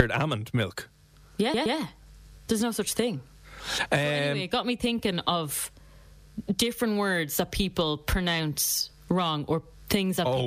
almond milk yeah there's no such thing. Um, so anyway, it got me thinking of different words that people pronounce wrong or things that oh,